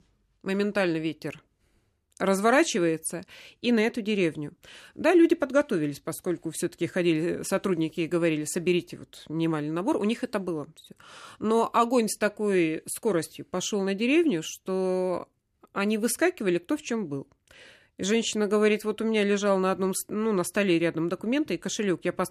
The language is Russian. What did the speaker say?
Моментально ветер разворачивается и на эту деревню. Да, люди подготовились, поскольку все-таки ходили сотрудники и говорили, соберите вот минимальный набор. У них это было. Все. Но огонь с такой скоростью пошел на деревню, что они выскакивали, кто в чем был. Женщина говорит, вот у меня лежал на одном, ну, на столе рядом документы и кошелек. Я